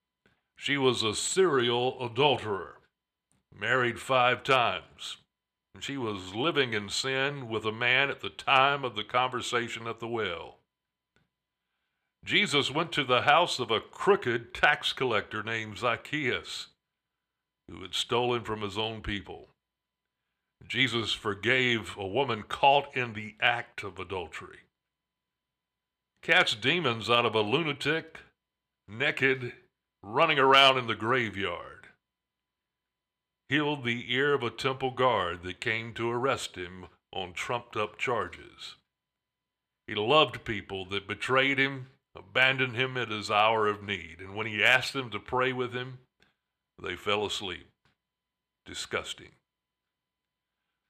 She was a serial adulterer, married five times, and she was living in sin with a man at the time of the conversation at the well. Jesus went to the house of a crooked tax collector named Zacchaeus, who had stolen from his own people. Jesus forgave a woman caught in the act of adultery. Catch demons out of a lunatic, naked, running around in the graveyard. Healed the ear of a temple guard that came to arrest him on trumped up charges. He loved people that betrayed him, abandoned him at his hour of need. And when he asked them to pray with him, they fell asleep. Disgusting.